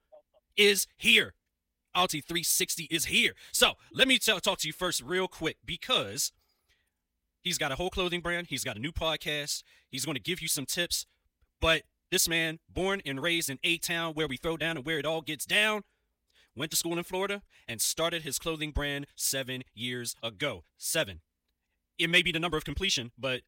Is here Alti 360 is here. So let me tell, talk to you first, real quick, because he's got a whole clothing brand, he's got a new podcast, he's going to give you some tips. But this man, born and raised in a town where we throw down and where it all gets down, went to school in Florida and started his clothing brand 7 years ago. 7. It may be the number of completion, but